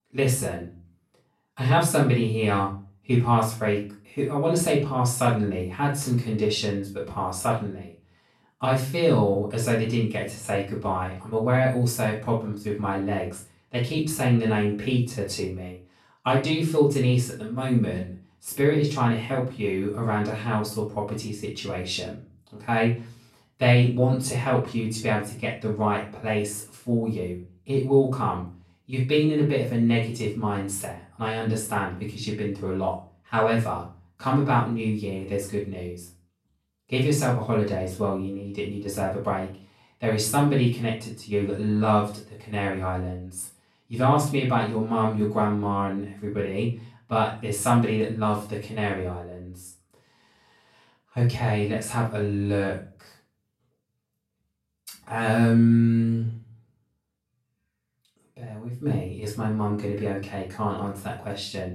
listen. I have somebody here who passed for who I want to say passed suddenly, had some conditions but passed suddenly. I feel as though they didn't get to say goodbye. I'm aware I also of problems with my legs. They keep saying the name Peter to me. I do feel Denise at the moment. Spirit is trying to help you around a house or property situation. Okay. They want to help you to be able to get the right place for you. It will come. You've been in a bit of a negative mindset, and I understand because you've been through a lot. However, come about New Year, there's good news. Give yourself a holiday as well. You need it and you deserve a break. There is somebody connected to you that loved the Canary Islands. You've asked me about your mum, your grandma, and everybody but there's somebody that loved the canary islands okay let's have a look um bear with me is my mum going to be okay can't answer that question